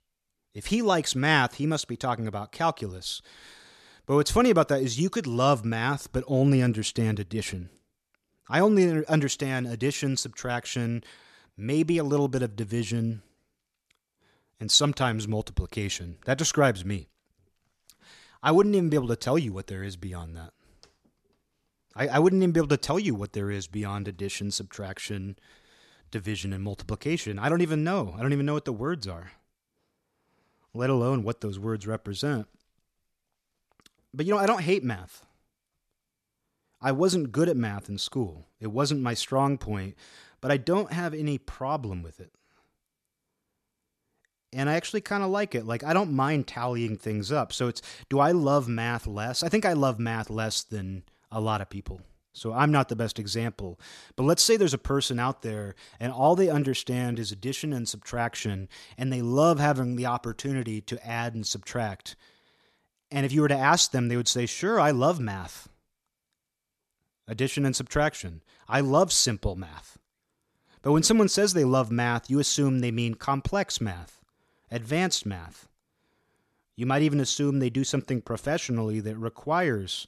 if he likes math he must be talking about calculus but what's funny about that is you could love math but only understand addition I only understand addition, subtraction, maybe a little bit of division, and sometimes multiplication. That describes me. I wouldn't even be able to tell you what there is beyond that. I, I wouldn't even be able to tell you what there is beyond addition, subtraction, division, and multiplication. I don't even know. I don't even know what the words are, let alone what those words represent. But you know, I don't hate math. I wasn't good at math in school. It wasn't my strong point, but I don't have any problem with it. And I actually kind of like it. Like I don't mind tallying things up. So it's do I love math less? I think I love math less than a lot of people. So I'm not the best example. But let's say there's a person out there and all they understand is addition and subtraction and they love having the opportunity to add and subtract. And if you were to ask them, they would say, "Sure, I love math." Addition and subtraction. I love simple math. But when someone says they love math, you assume they mean complex math, advanced math. You might even assume they do something professionally that requires